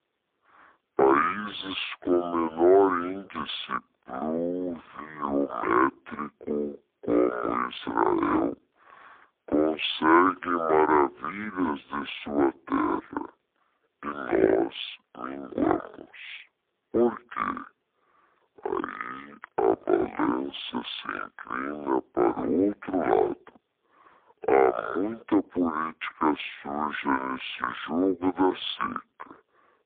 Países com menor índice pluviométrico, como Israel, conseguem maravilhas de sua terra e nós minguamos. Por quê? Aí a balança se inclina para o outro lado. Há muita política suja nesse jogo da seca.